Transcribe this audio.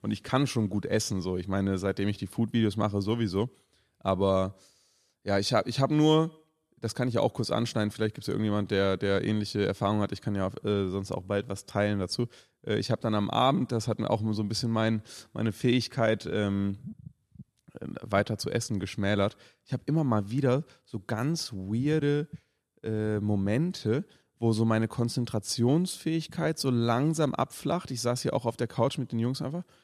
Und ich kann schon gut essen, so. Ich meine, seitdem ich die Food-Videos mache, sowieso. Aber, ja, ich habe, ich habe nur, das kann ich ja auch kurz anschneiden, vielleicht gibt es ja irgendjemand, der, der ähnliche Erfahrungen hat, ich kann ja auf, äh, sonst auch bald was teilen dazu. Ich habe dann am Abend, das hat auch so ein bisschen mein, meine Fähigkeit, ähm, weiter zu essen, geschmälert. Ich habe immer mal wieder so ganz weirde äh, Momente, wo so meine Konzentrationsfähigkeit so langsam abflacht. Ich saß hier auch auf der Couch mit den Jungs einfach.